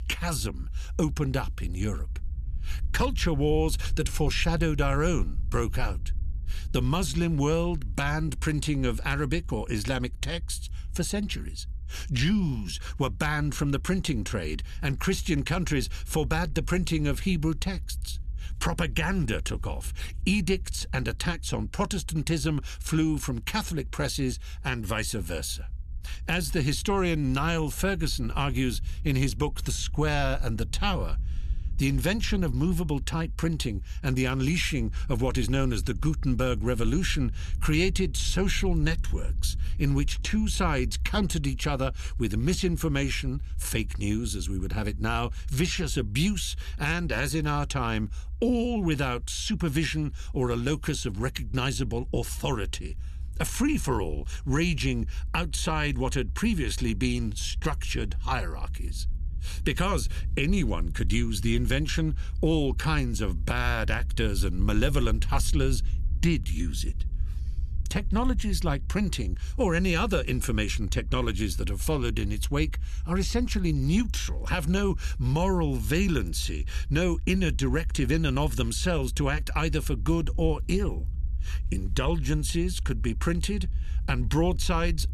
chasm opened up in Europe. Culture wars that foreshadowed our own broke out. The Muslim world banned printing of Arabic or Islamic texts for centuries. Jews were banned from the printing trade, and Christian countries forbade the printing of Hebrew texts. Propaganda took off. Edicts and attacks on protestantism flew from Catholic presses and vice versa. As the historian Niall Ferguson argues in his book The Square and the Tower, the invention of movable type printing and the unleashing of what is known as the Gutenberg Revolution created social networks in which two sides countered each other with misinformation, fake news as we would have it now, vicious abuse, and, as in our time, all without supervision or a locus of recognizable authority, a free for all raging outside what had previously been structured hierarchies. Because anyone could use the invention, all kinds of bad actors and malevolent hustlers did use it. Technologies like printing, or any other information technologies that have followed in its wake, are essentially neutral, have no moral valency, no inner directive in and of themselves to act either for good or ill. Indulgences could be printed, and broadsides